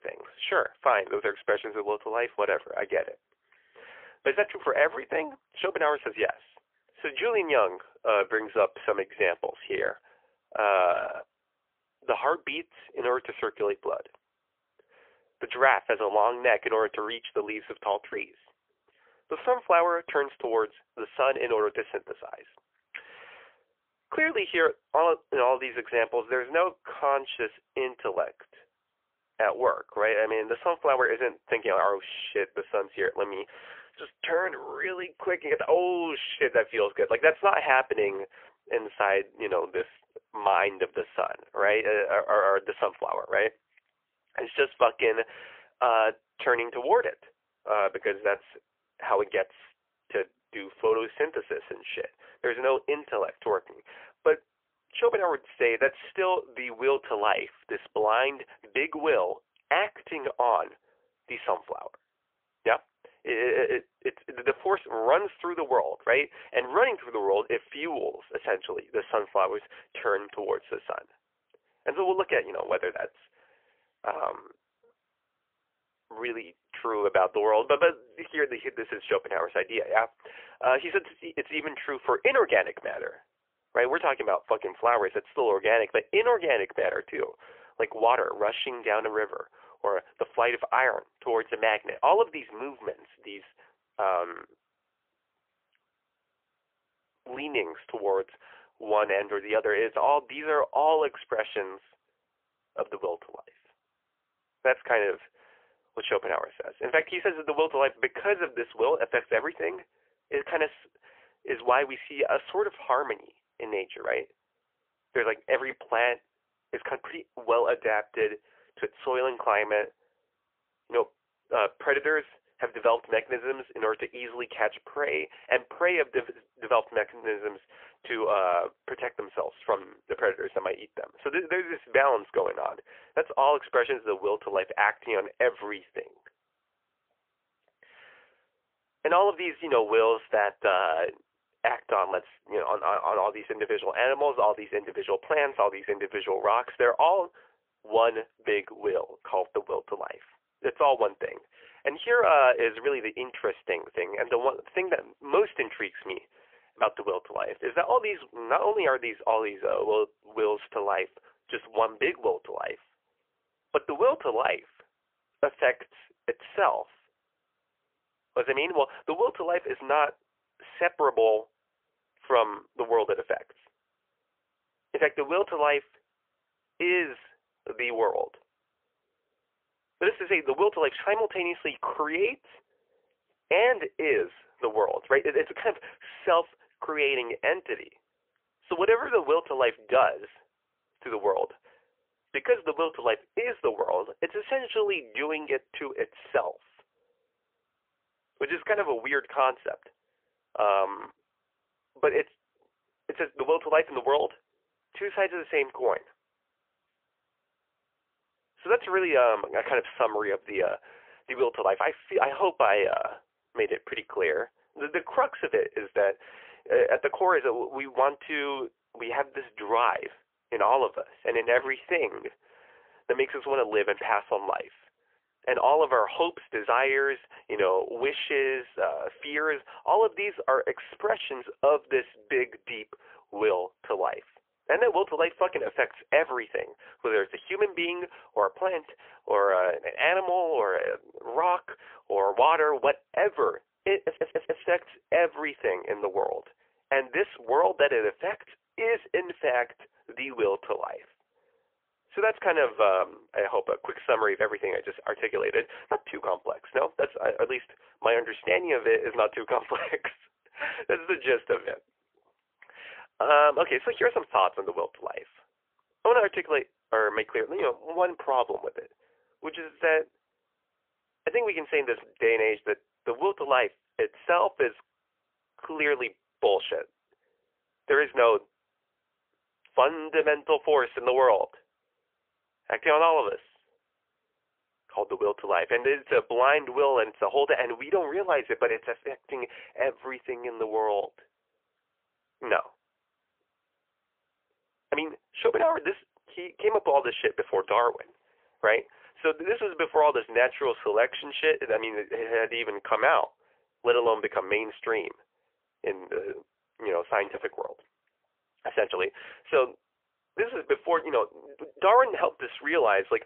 things. Sure, fine. Those are expressions of the will to life. Whatever, I get it. But is that true for everything? Schopenhauer says yes. So Julian Young uh, brings up some examples here. Uh, the heart beats in order to circulate blood. The giraffe has a long neck in order to reach the leaves of tall trees. The sunflower turns towards the sun in order to synthesize. Clearly, here all, in all these examples, there's no conscious intellect at work, right? I mean, the sunflower isn't thinking, oh shit, the sun's here. Let me just turn really quick and get the, oh shit, that feels good. Like, that's not happening. Inside, you know, this mind of the sun, right? Uh, or, or the sunflower, right? It's just fucking uh, turning toward it uh, because that's how it gets to do photosynthesis and shit. There's no intellect working. But Schopenhauer would say that's still the will to life, this blind big will acting on the sunflower it it's it, it, the force runs through the world, right And running through the world it fuels essentially the sunflowers turn towards the sun. And so we'll look at you know whether that's um really true about the world but but here this is schopenhauer's idea. yeah. Uh, he said it's even true for inorganic matter, right? We're talking about fucking flowers that's still organic, but inorganic matter too like water rushing down a river. Or the flight of iron towards a magnet—all of these movements, these um, leanings towards one end or the other—it's all. These are all expressions of the will to life. That's kind of what Schopenhauer says. In fact, he says that the will to life, because of this will, affects everything. It kind of is why we see a sort of harmony in nature. Right? There's like every plant is kind of pretty well adapted. To its soil and climate, you know, uh, predators have developed mechanisms in order to easily catch prey, and prey have de- developed mechanisms to uh, protect themselves from the predators that might eat them. So th- there's this balance going on. That's all expressions of the will to life acting on everything, and all of these, you know, wills that uh, act on, let's you know, on, on, on all these individual animals, all these individual plants, all these individual rocks. They're all. One big will called the will to life. It's all one thing. And here uh, is really the interesting thing. And the one thing that most intrigues me about the will to life is that all these, not only are these, all these uh, will, wills to life just one big will to life, but the will to life affects itself. What does that mean? Well, the will to life is not separable from the world it affects. In fact, the will to life is the world that is to say the will to life simultaneously creates and is the world right it's a kind of self-creating entity so whatever the will to life does to the world because the will to life is the world it's essentially doing it to itself which is kind of a weird concept um, but it's it says the will to life and the world two sides of the same coin so that's really um, a kind of summary of the uh, the will to life. I, feel, I hope I uh, made it pretty clear. The, the crux of it is that uh, at the core is that we want to we have this drive in all of us and in everything that makes us want to live and pass on life. and all of our hopes, desires, you know wishes, uh, fears, all of these are expressions of this big deep will to life. And that will to life fucking affects everything, whether it's a human being or a plant or a, an animal or a rock or water, whatever. It affects everything in the world. And this world that it affects is, in fact, the will to life. So that's kind of, um, I hope, a quick summary of everything I just articulated. Not too complex, no? That's uh, at least my understanding of it is not too complex. that's the gist of it. Um, okay, so here are some thoughts on the will to life. i want to articulate or make clear, you know, one problem with it, which is that i think we can say in this day and age that the will to life itself is clearly bullshit. there is no fundamental force in the world acting on all of us called the will to life. and it's a blind will and it's a whole, and we don't realize it, but it's affecting everything in the world. no. I mean, Schopenhauer. This he came up with all this shit before Darwin, right? So this was before all this natural selection shit. I mean, it had even come out, let alone become mainstream in the you know scientific world, essentially. So this was before you know Darwin helped us realize